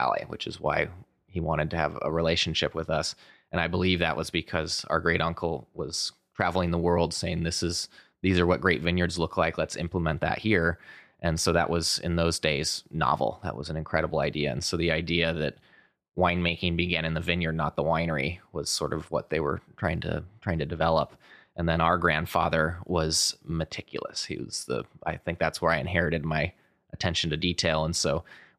which is why he wanted to have a relationship with us. And I believe that was because our great uncle was traveling the world saying this is these are what great vineyards look like let's implement that here and so that was in those days novel that was an incredible idea and so the idea that winemaking began in the vineyard not the winery was sort of what they were trying to trying to develop and then our grandfather was meticulous he was the I think that's where I inherited my attention to detail and so